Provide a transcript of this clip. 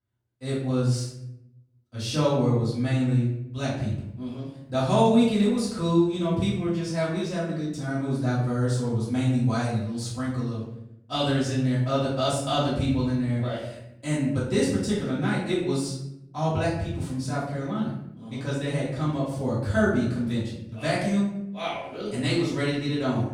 it was a show where it was mainly black people uh-huh. the whole weekend it was cool you know people were just having we was having a good time it was diverse or it was mainly white and a little sprinkle of Others in there, other us other people in there. Right. And but this particular night it was all black people from South Carolina. Uh-huh. Because they had come up for a Kirby convention. The wow. vacuum. Wow, really? And they was ready to get it on.